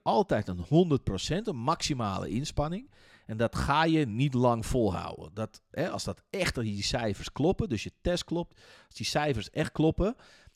altijd een 100%, een maximale inspanning. En dat ga je niet lang volhouden. Dat, hè, als dat echt die cijfers kloppen. Dus je test klopt, als die cijfers echt kloppen,